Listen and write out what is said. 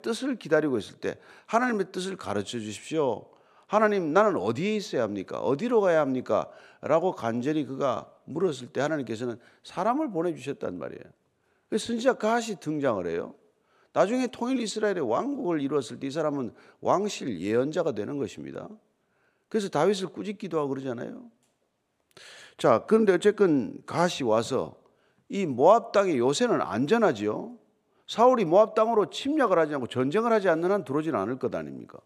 기다리고 있을 때 하나님의 뜻을 가르쳐 주십시오. 하나님, 나는 어디에 있어야 합니까? 어디로 가야 합니까? 라고 간절히 그가 물었을 때 하나님께서는 사람을 보내주셨단 말이에요. 그래서 진짜 가시 등장을 해요. 나중에 통일 이스라엘의 왕국을 이루었을 때이 사람은 왕실 예언자가 되는 것입니다. 그래서 다윗을 꾸짖기도 하고 그러잖아요. 자, 그런데 어쨌든 가시 와서 이 모합당이 요새는 안전하지요? 사울이 모합당으로 침략을 하지 않고 전쟁을 하지 않는 한 들어오지는 않을 것 아닙니까?